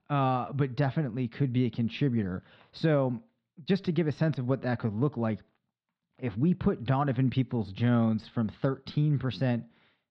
uh, but definitely could be a contributor. so just to give a sense of what that could look like, if we put donovan people's jones from